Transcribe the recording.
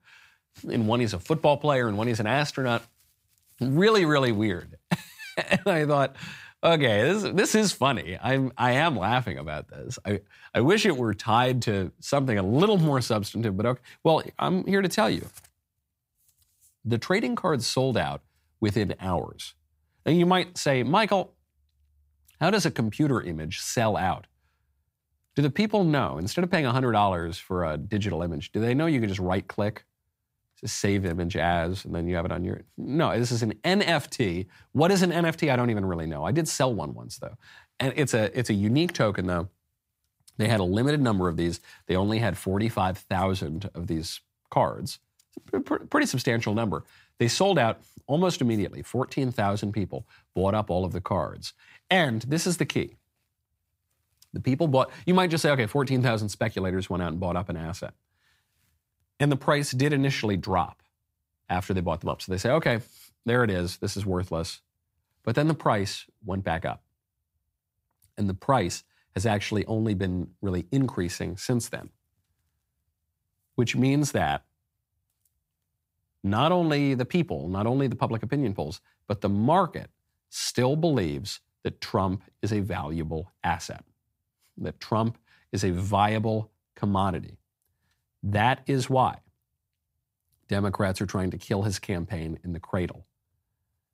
in one, he's a football player, and one he's an astronaut. Really, really weird. and I thought. Okay, this, this is funny. I'm, I am laughing about this. I, I wish it were tied to something a little more substantive, but okay. Well, I'm here to tell you, the trading cards sold out within hours. And you might say, Michael, how does a computer image sell out? Do the people know, instead of paying $100 for a digital image, do they know you can just right-click? save image as and then you have it on your no this is an nft what is an nft i don't even really know i did sell one once though and it's a it's a unique token though they had a limited number of these they only had 45000 of these cards it's a pre- pretty substantial number they sold out almost immediately 14000 people bought up all of the cards and this is the key the people bought you might just say okay 14000 speculators went out and bought up an asset and the price did initially drop after they bought them up. So they say, okay, there it is. This is worthless. But then the price went back up. And the price has actually only been really increasing since then, which means that not only the people, not only the public opinion polls, but the market still believes that Trump is a valuable asset, that Trump is a viable commodity. That is why Democrats are trying to kill his campaign in the cradle.